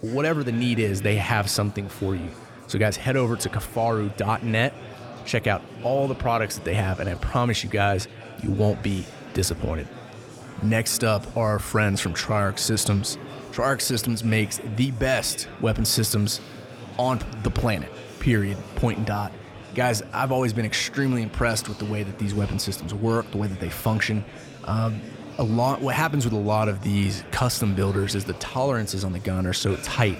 whatever the need is, they have something for you. So, guys, head over to kafaru.net, check out all the products that they have and I promise you guys you won't be disappointed next up are our friends from triarch systems Triarch systems makes the best weapon systems on the planet period point and dot guys I've always been extremely impressed with the way that these weapon systems work the way that they function um, a lot what happens with a lot of these custom builders is the tolerances on the gun are so